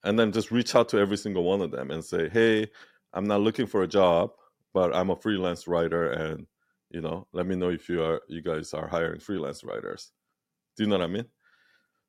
And then just reach out to every single one of them and say, "Hey, I'm not looking for a job, but I'm a freelance writer and, you know, let me know if you are you guys are hiring freelance writers." Do you know what I mean?